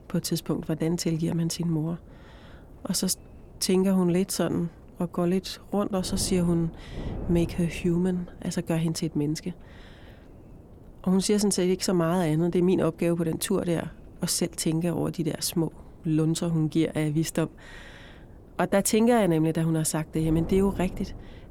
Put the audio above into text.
på et tidspunkt, hvordan tilgiver man sin mor? Og så... Tænker hun lidt sådan, og går lidt rundt, og så siger hun, make her human, altså gør hende til et menneske. Og hun siger sådan set ikke så meget andet. Det er min opgave på den tur der, at selv tænke over de der små lunser, hun giver af visdom. Og der tænker jeg nemlig, at hun har sagt det, jamen det er jo rigtigt.